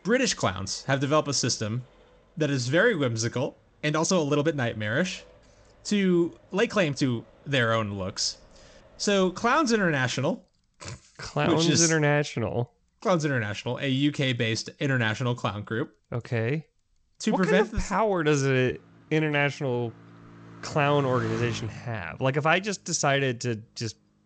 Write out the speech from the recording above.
British clowns have developed a system that is very whimsical and also a little bit nightmarish to lay claim to their own looks. So, Clowns International, Clowns International, Clowns International, a UK-based international clown group. Okay. To what prevent- kind of power does an international clown organization have? Like, if I just decided to just,